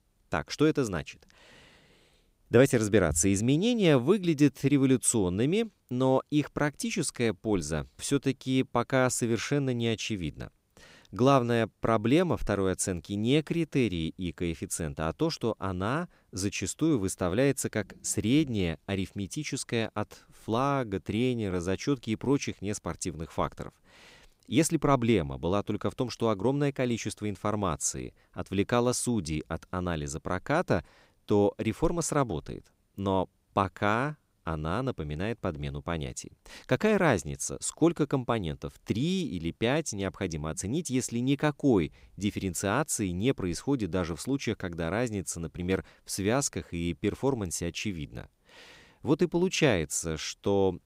Так, что это значит? Давайте разбираться. Изменения выглядят революционными, но их практическая польза все-таки пока совершенно не очевидна. Главная проблема второй оценки не критерии и коэффициента, а то, что она зачастую выставляется как средняя арифметическая от флага, тренера, зачетки и прочих неспортивных факторов. Если проблема была только в том, что огромное количество информации отвлекало судей от анализа проката, то реформа сработает. Но пока она напоминает подмену понятий. Какая разница, сколько компонентов, 3 или 5 необходимо оценить, если никакой дифференциации не происходит даже в случаях, когда разница, например, в связках и перформансе очевидна. Вот и получается, что